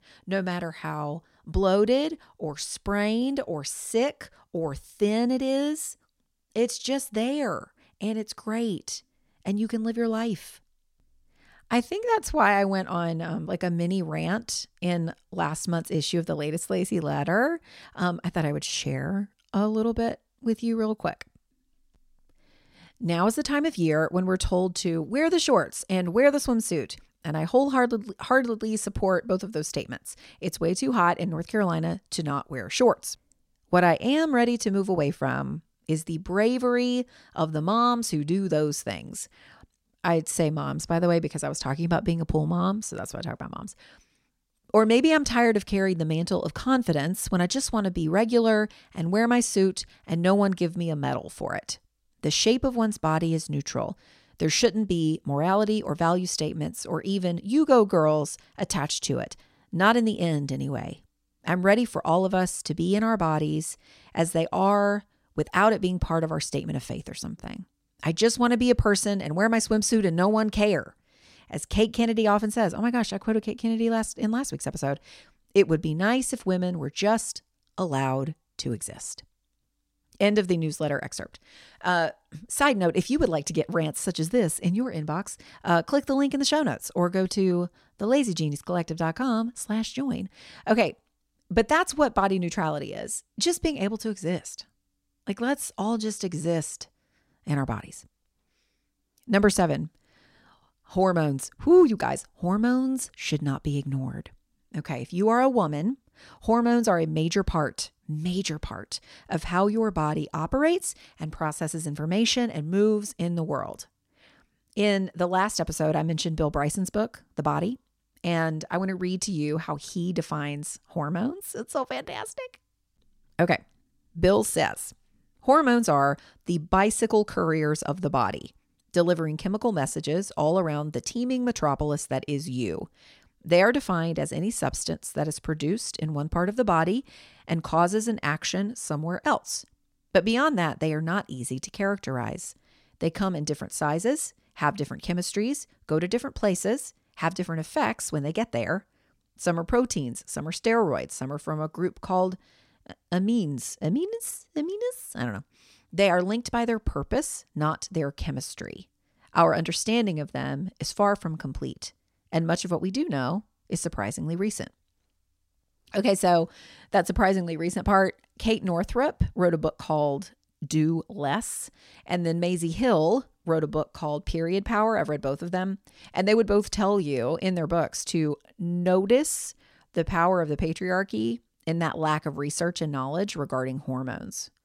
no matter how bloated or sprained or sick or thin it is. It's just there and it's great and you can live your life. I think that's why I went on um, like a mini rant in last month's issue of the latest Lazy Letter. Um, I thought I would share a little bit with you real quick. Now is the time of year when we're told to wear the shorts and wear the swimsuit. And I wholeheartedly support both of those statements. It's way too hot in North Carolina to not wear shorts. What I am ready to move away from. Is the bravery of the moms who do those things. I'd say moms, by the way, because I was talking about being a pool mom. So that's why I talk about moms. Or maybe I'm tired of carrying the mantle of confidence when I just want to be regular and wear my suit and no one give me a medal for it. The shape of one's body is neutral. There shouldn't be morality or value statements or even you go girls attached to it. Not in the end, anyway. I'm ready for all of us to be in our bodies as they are without it being part of our statement of faith or something. I just wanna be a person and wear my swimsuit and no one care. As Kate Kennedy often says, oh my gosh, I quoted Kate Kennedy last in last week's episode, it would be nice if women were just allowed to exist. End of the newsletter excerpt. Uh, side note, if you would like to get rants such as this in your inbox, uh, click the link in the show notes or go to the slash join. Okay, but that's what body neutrality is, just being able to exist. Like, let's all just exist in our bodies. Number seven, hormones. Whoo, you guys, hormones should not be ignored. Okay. If you are a woman, hormones are a major part, major part of how your body operates and processes information and moves in the world. In the last episode, I mentioned Bill Bryson's book, The Body, and I want to read to you how he defines hormones. It's so fantastic. Okay. Bill says, Hormones are the bicycle couriers of the body, delivering chemical messages all around the teeming metropolis that is you. They are defined as any substance that is produced in one part of the body and causes an action somewhere else. But beyond that, they are not easy to characterize. They come in different sizes, have different chemistries, go to different places, have different effects when they get there. Some are proteins, some are steroids, some are from a group called Amines, amines, amines—I don't know—they are linked by their purpose, not their chemistry. Our understanding of them is far from complete, and much of what we do know is surprisingly recent. Okay, so that surprisingly recent part. Kate Northrup wrote a book called "Do Less," and then Maisie Hill wrote a book called "Period Power." I've read both of them, and they would both tell you in their books to notice the power of the patriarchy in that lack of research and knowledge regarding hormones